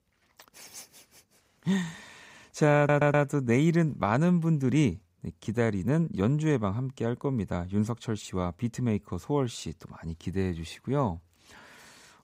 자또 내일은 많은 분들이 기다리는 연주해방 함께 할 겁니다 윤석철 씨와 비트메이커 소월 씨또 많이 기대해 주시고요